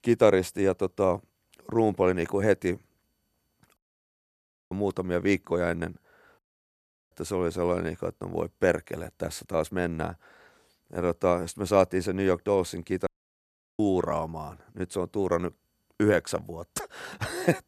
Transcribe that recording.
kitaristi ja tota, oli niin heti jotain muutamia viikkoja ennen että se oli sellainen, että voi perkele, tässä taas mennään. Tota, sitten me saatiin se New York Dollsin kitaristi tuuraamaan. Nyt se on tuurannut yhdeksän vuotta.